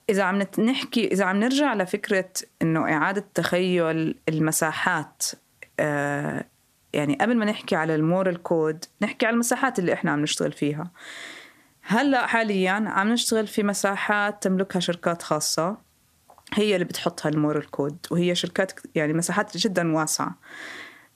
اذا عم نحكي اذا عم نرجع لفكره انه اعاده تخيل المساحات يعني قبل ما نحكي على المورال كود نحكي على المساحات اللي احنا عم نشتغل فيها هلا حاليا عم نشتغل في مساحات تملكها شركات خاصه هي اللي بتحطها المورال كود وهي شركات يعني مساحات جدا واسعه